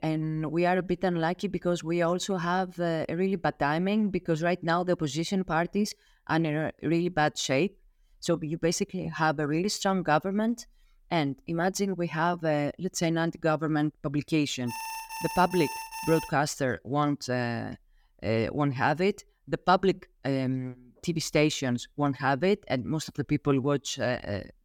and we are a bit unlucky because we also have a really bad timing. Because right now the opposition parties are in a really bad shape. So you basically have a really strong government, and imagine we have a, let's say an anti-government publication. The public broadcaster won't uh, uh, won't have it. The public um, TV stations won't have it, and most of the people watch. Uh, uh,